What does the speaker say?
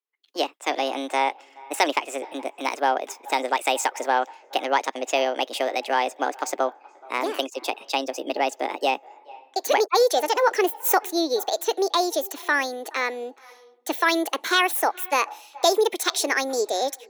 Yeah, totally. And uh, there's so many factors in, the, in that as well. It's in terms of, like, say, socks as well, getting the right type of material, making sure that they're dry as well as possible. Um, yeah. Things do ch- change, obviously, mid-race, but uh, yeah. It took Where? me ages. I don't know what kind of socks you use, but it took me ages to find um, to find a pair of socks that gave me the protection that I needed,